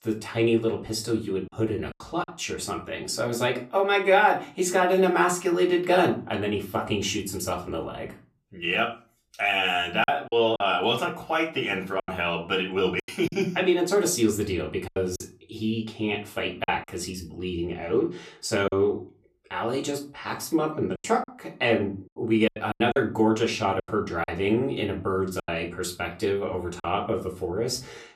the tiny little pistol you would put in a clutch or something. So I was like, oh my God, he's got an emasculated gun and then he fucking shoots himself in the leg. Yep. And that will, uh, well, it's not quite the end for On Hell, but it will be. I mean, it sort of seals the deal because he can't fight back because he's bleeding out. So Allie just packs him up in the truck, and we get another gorgeous shot of her driving in a bird's eye perspective over top of the forest.